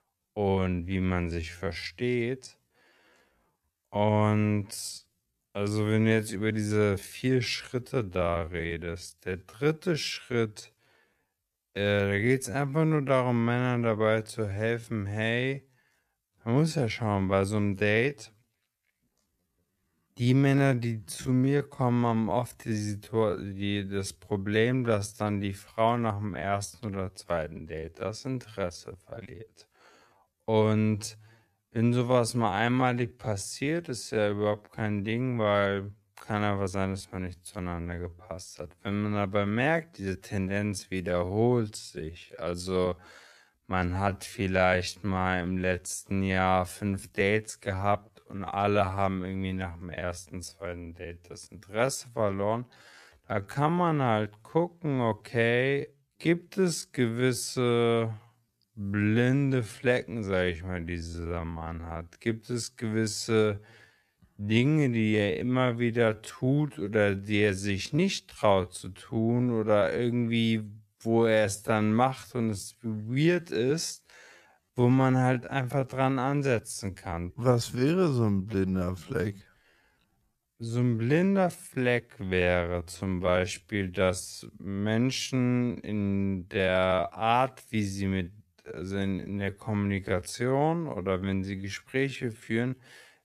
Und wie man sich versteht. Und also, wenn du jetzt über diese vier Schritte da redest, der dritte Schritt, da geht es einfach nur darum, Männer dabei zu helfen, hey, man muss ja schauen, bei so einem Date. Die Männer, die zu mir kommen, haben oft die Situation, die, das Problem, dass dann die Frau nach dem ersten oder zweiten Date das Interesse verliert. Und wenn sowas mal einmalig passiert, ist ja überhaupt kein Ding, weil keiner aber sein, dass man nicht zueinander gepasst hat. Wenn man aber merkt, diese Tendenz wiederholt sich, also man hat vielleicht mal im letzten Jahr fünf Dates gehabt und alle haben irgendwie nach dem ersten, zweiten Date das Interesse verloren, da kann man halt gucken, okay, gibt es gewisse blinde Flecken, sag ich mal, die dieser Mann hat? Gibt es gewisse Dinge, die er immer wieder tut oder die er sich nicht traut zu tun oder irgendwie, wo er es dann macht und es weird ist, wo man halt einfach dran ansetzen kann? Was wäre so ein blinder Fleck? so ein blinder Fleck wäre zum Beispiel, dass Menschen in der Art, wie sie mit also in der Kommunikation oder wenn sie Gespräche führen,